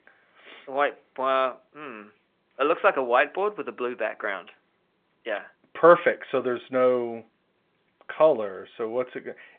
White Hmm. Uh, it looks like a whiteboard with a blue background. Yeah. Perfect. So there's no color. So what's it go-